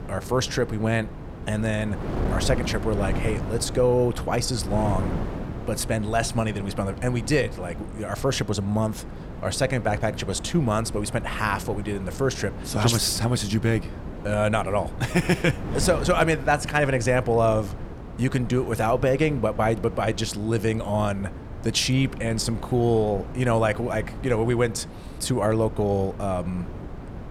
our first trip we went, and then our second trip we we're like, hey, let's go twice as long. But spend less money than we spent, and we did. Like our first trip was a month, our second backpacking trip was two months, but we spent half what we did in the first trip. So, so how just, much? How much did you beg? Uh, not at all. so, so I mean, that's kind of an example of you can do it without begging, but by but by just living on the cheap and some cool, you know, like like you know, we went to our local um,